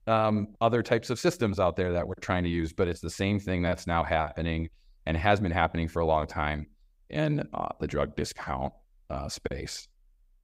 um, other types of systems out there that we're trying to use, but it's the same thing that's now happening and has been happening for a long time in uh, the drug discount uh, space.